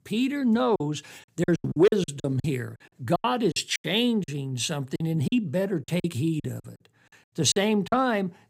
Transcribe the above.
peter knows there's wisdom here god is changing something and he better take heed of it at the same time